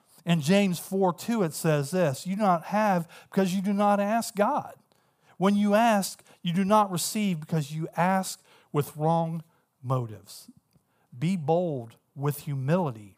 in james 4 2 it says this you do not have because you do not ask god when you ask you do not receive because you ask with wrong motives. Be bold with humility,